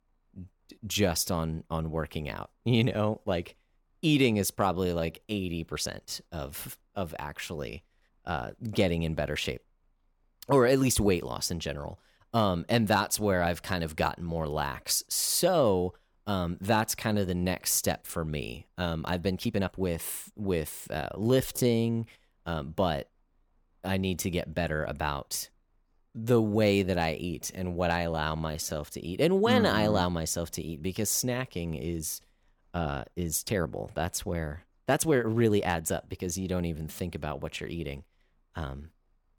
just on on working out, you know, like eating is probably like eighty percent of of actually uh, getting in better shape, or at least weight loss in general. Um, and that's where I've kind of gotten more lax. So um, that's kind of the next step for me. Um, I've been keeping up with with uh, lifting, um, but I need to get better about the way that i eat and what i allow myself to eat and when mm. i allow myself to eat because snacking is uh is terrible that's where that's where it really adds up because you don't even think about what you're eating um